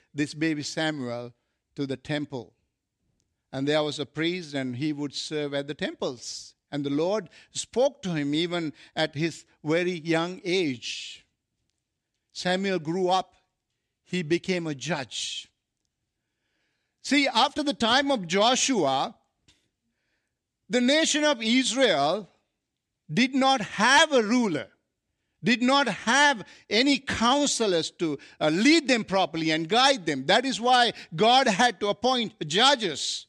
this baby Samuel to the temple. And there was a priest, and he would serve at the temples. And the Lord spoke to him even at his very young age. Samuel grew up, he became a judge. See, after the time of Joshua, the nation of Israel did not have a ruler, did not have any counselors to lead them properly and guide them. That is why God had to appoint judges.